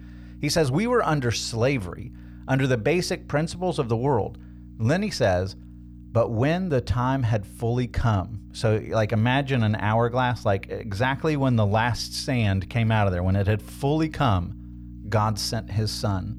He says, "We were under slavery under the basic principles of the world." And then he says, but when the time had fully come so like imagine an hourglass like exactly when the last sand came out of there when it had fully come god sent his son